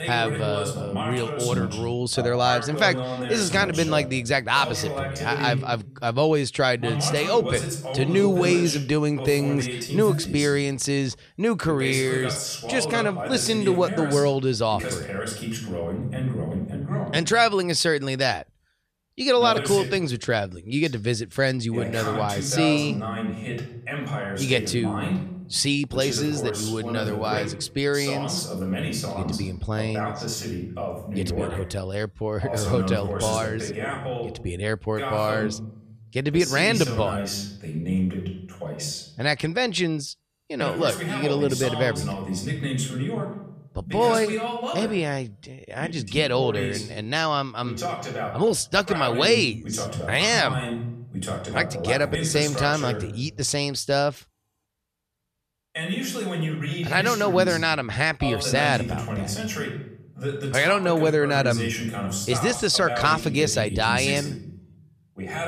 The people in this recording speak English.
Have uh, uh, real ordered rules to their lives. In fact, this has kind of been like the exact opposite for me. I, I've, I've, I've always tried to stay open to new ways of doing things, new experiences, new careers, just kind of listen to what the world is offering. And traveling is certainly that. You get a lot of cool things with traveling. You get to visit friends you wouldn't otherwise see, you get to see places that you wouldn't otherwise experience you get to be in planes you get to be at hotel airport or hotel bars you get to be at airport bars you get to be at random bars and at conventions you know look you get a little bit of everything but boy maybe i i just get older and and now i'm i'm i'm a little stuck in my ways i am i like to get up at the same time i like to eat the same stuff and I don't know whether or not I'm happy or sad about that. Like I don't know whether or not I'm Is this the sarcophagus I die in?